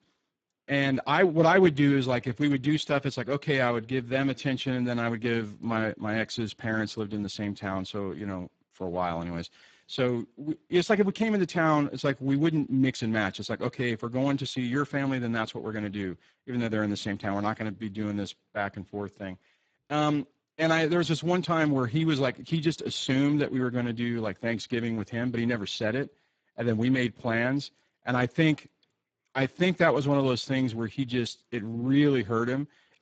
And I what I would do is like if we would do stuff, it's like, okay, I would give them attention, and then I would give my my ex's parents lived in the same town, so you know for a while anyways, so we, it's like if we came into town, it's like we wouldn't mix and match. It's like, okay, if we're going to see your family, then that's what we're going to do, even though they're in the same town. We're not going to be doing this back and forth thing um, and I, there was this one time where he was like he just assumed that we were going to do like Thanksgiving with him, but he never said it, and then we made plans, and I think. I think that was one of those things where he just, it really hurt him